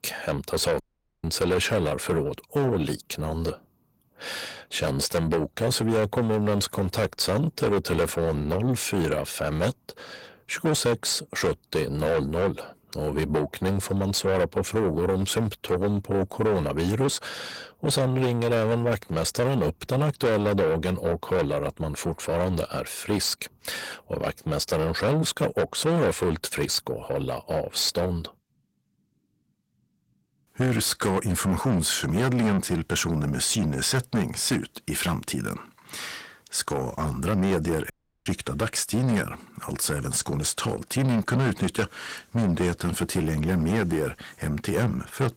hämta saker vinds eller källarförråd och liknande. Tjänsten bokas via kommunens kontaktcenter, telefon 0451, 26 70 00. Och vid bokning får man svara på frågor om symptom på coronavirus. och Sen ringer även vaktmästaren upp den aktuella dagen och kollar att man fortfarande är frisk. Och Vaktmästaren själv ska också vara fullt frisk och hålla avstånd. Hur ska informationsförmedlingen till personer med synnedsättning se ut i framtiden? ska andra medier tryckta dagstidningar, alltså även Skånes taltidning kunna utnyttja Myndigheten för tillgängliga medier, MTM för att